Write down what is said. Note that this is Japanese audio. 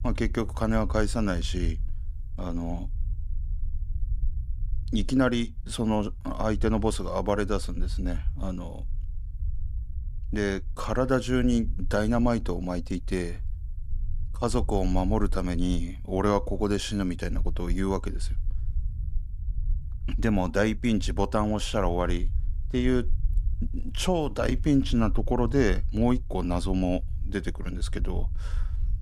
まあ、結局金は返さないし、あのいきなりその相手のボスが暴れ出すんですね。あので体中にダイナマイトを巻いていて家族を守るために「俺はここで死ぬ」みたいなことを言うわけですよ。でも大ピンチボタンを押したら終わりっていう超大ピンチなところでもう一個謎も出てくるんですけど